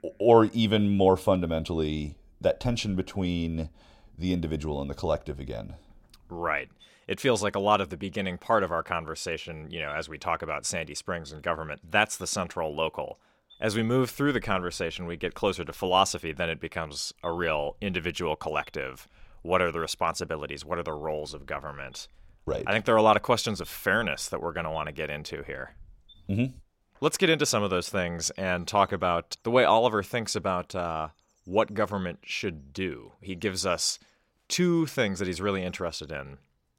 or even more fundamentally that tension between the individual and the collective again right it feels like a lot of the beginning part of our conversation you know as we talk about sandy springs and government that's the central local as we move through the conversation we get closer to philosophy then it becomes a real individual collective what are the responsibilities what are the roles of government right i think there are a lot of questions of fairness that we're going to want to get into here mm-hmm. let's get into some of those things and talk about the way oliver thinks about uh, what government should do he gives us two things that he's really interested in